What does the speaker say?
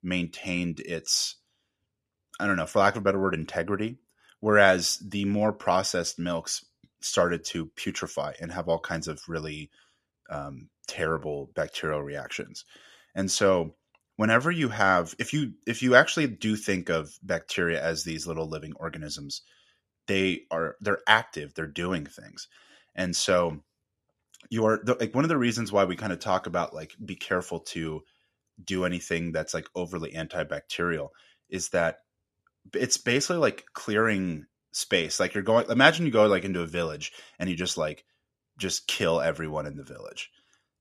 maintained its, I don't know, for lack of a better word, integrity. Whereas the more processed milks started to putrefy and have all kinds of really um, terrible bacterial reactions. And so whenever you have if you if you actually do think of bacteria as these little living organisms they are they're active they're doing things and so you are like one of the reasons why we kind of talk about like be careful to do anything that's like overly antibacterial is that it's basically like clearing space like you're going imagine you go like into a village and you just like just kill everyone in the village